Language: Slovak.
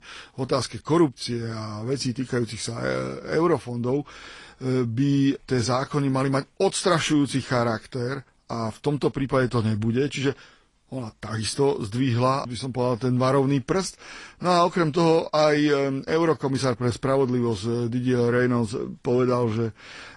v otázke korupcie a veci týkajúcich sa eurofondov by tie zákony mali mať odstrašujúci charakter a v tomto prípade to nebude. Čiže ona takisto zdvihla, aby som povedal, ten varovný prst. No a okrem toho aj eurokomisár pre spravodlivosť Didier Reynolds povedal, že